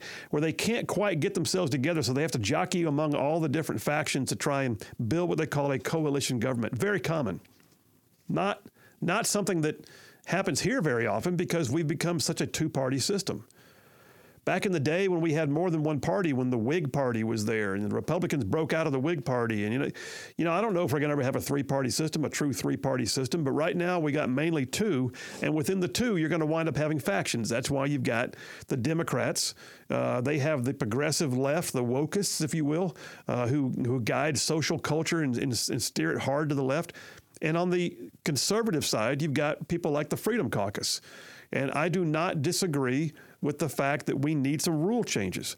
where they can't quite get themselves together, so they have to jockey among all the different factions to try and build what they call a coalition government. Very common. Not, not something that happens here very often because we've become such a two party system. Back in the day when we had more than one party, when the Whig Party was there and the Republicans broke out of the Whig Party. And, you know, you know I don't know if we're going to ever have a three party system, a true three party system, but right now we got mainly two. And within the two, you're going to wind up having factions. That's why you've got the Democrats. Uh, they have the progressive left, the wokists, if you will, uh, who, who guide social culture and, and, and steer it hard to the left. And on the conservative side, you've got people like the Freedom Caucus. And I do not disagree. With the fact that we need some rule changes.